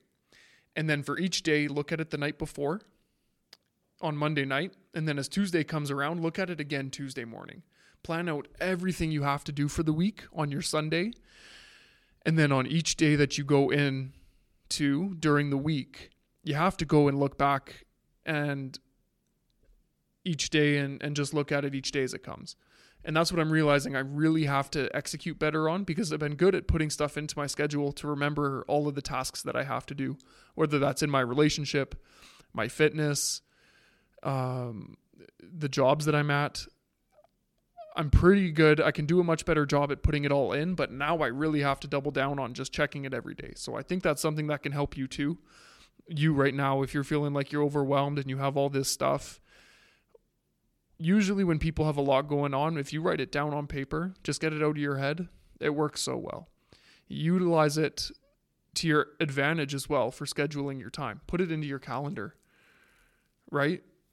And then for each day, look at it the night before on Monday night. And then as Tuesday comes around, look at it again Tuesday morning. Plan out everything you have to do for the week on your Sunday. And then on each day that you go in to during the week, you have to go and look back and each day, and, and just look at it each day as it comes. And that's what I'm realizing I really have to execute better on because I've been good at putting stuff into my schedule to remember all of the tasks that I have to do, whether that's in my relationship, my fitness, um, the jobs that I'm at. I'm pretty good. I can do a much better job at putting it all in, but now I really have to double down on just checking it every day. So I think that's something that can help you too. You right now, if you're feeling like you're overwhelmed and you have all this stuff. Usually when people have a lot going on, if you write it down on paper, just get it out of your head, it works so well. Utilize it to your advantage as well for scheduling your time. Put it into your calendar. Right?